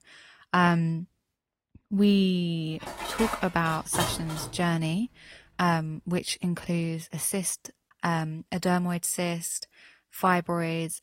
we talk about sessions journey um, which includes a cyst, um, a dermoid cyst, fibroids,